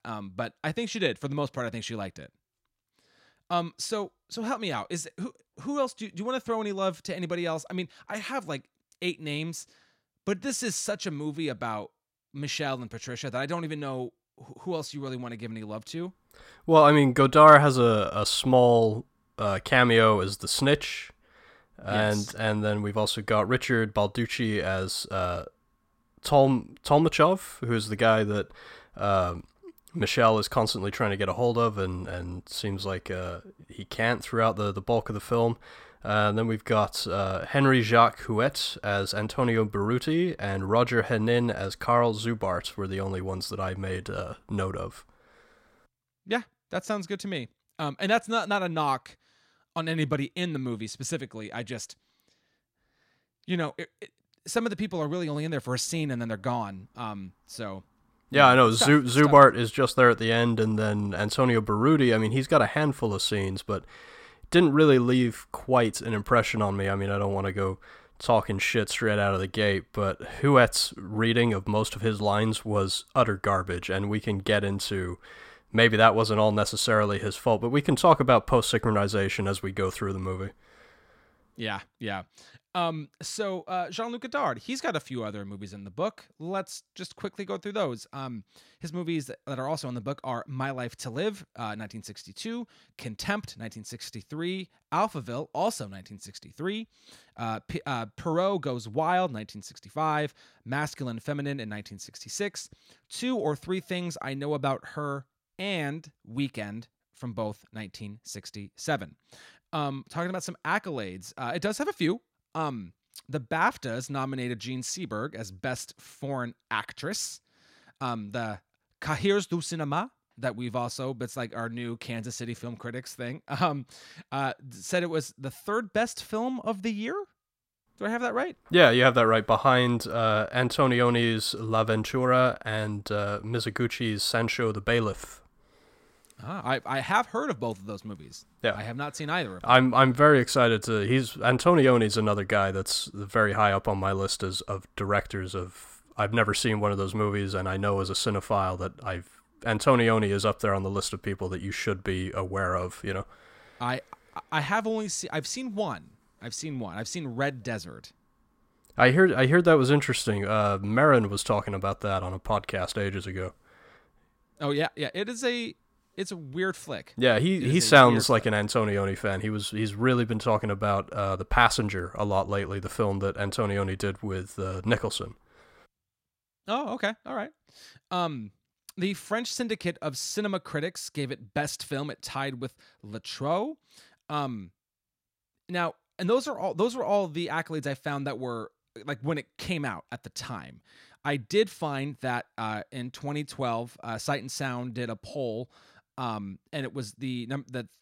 um but i think she did for the most part i think she liked it um so so help me out is who who else do, do you want to throw any love to anybody else i mean i have like eight names but this is such a movie about michelle and patricia that i don't even know who else you really want to give any love to well i mean godard has a a small uh, cameo as the snitch and yes. and then we've also got richard balducci as uh talmachov Tol- who is the guy that uh, michelle is constantly trying to get a hold of and and seems like uh, he can't throughout the, the bulk of the film uh, and then we've got uh, Henry jacques huet as antonio buruti and roger henin as carl zubart were the only ones that i made a uh, note of yeah that sounds good to me um, and that's not, not a knock on anybody in the movie specifically i just you know it, it, some of the people are really only in there for a scene and then they're gone um, so yeah, yeah i know stuff, zubart stuff. is just there at the end and then antonio barudi i mean he's got a handful of scenes but didn't really leave quite an impression on me i mean i don't want to go talking shit straight out of the gate but huett's reading of most of his lines was utter garbage and we can get into maybe that wasn't all necessarily his fault but we can talk about post-synchronization as we go through the movie yeah yeah um, so uh, jean-luc godard he's got a few other movies in the book let's just quickly go through those um, his movies that are also in the book are my life to live uh, 1962 contempt 1963 alphaville also 1963 uh, P- uh, perrault goes wild 1965 masculine feminine in 1966 two or three things i know about her and weekend from both 1967 um, talking about some accolades uh, it does have a few um, the BAFTAs nominated Gene Seberg as Best Foreign Actress. Um, the Cahiers du Cinéma that we've also, but it's like our new Kansas City Film Critics thing, um, uh, said it was the third best film of the year. Do I have that right? Yeah, you have that right. Behind uh, Antonioni's La Ventura and uh, Mizoguchi's Sancho the Bailiff. Ah, I I have heard of both of those movies. Yeah. I have not seen either of them. I'm I'm very excited to He's Antonioni's another guy that's very high up on my list as of directors of I've never seen one of those movies and I know as a cinephile that I've Antonioni is up there on the list of people that you should be aware of, you know. I I have only seen I've seen one. I've seen one. I've seen Red Desert. I heard I heard that was interesting. Uh, Marin was talking about that on a podcast ages ago. Oh yeah, yeah. It is a it's a weird flick. Yeah, he, he sounds like flick. an Antonioni fan. He was he's really been talking about uh, the Passenger a lot lately, the film that Antonioni did with uh, Nicholson. Oh, okay, all right. Um, the French Syndicate of Cinema Critics gave it Best Film. It tied with Latreau. Um, now, and those are all those were all the accolades I found that were like when it came out at the time. I did find that uh, in 2012, uh, Sight and Sound did a poll. Um, and it was the number, the